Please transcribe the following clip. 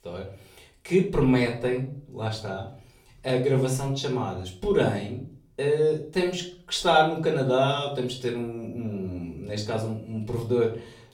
que prometem, lá está, a gravação de chamadas. Porém, uh, temos que que está no Canadá, temos de ter um, um neste caso um, um provedor